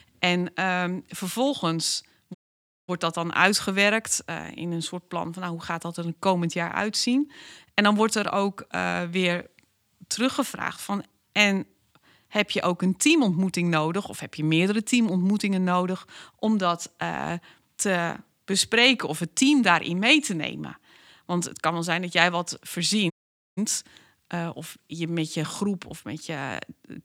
En um, vervolgens wordt dat dan uitgewerkt uh, in een soort plan... van nou, hoe gaat dat er een komend jaar uitzien? En dan wordt er ook uh, weer teruggevraagd van... En, heb je ook een teamontmoeting nodig of heb je meerdere teamontmoetingen nodig om dat uh, te bespreken of het team daarin mee te nemen? Want het kan wel zijn dat jij wat verzint, uh, of je met je groep of met je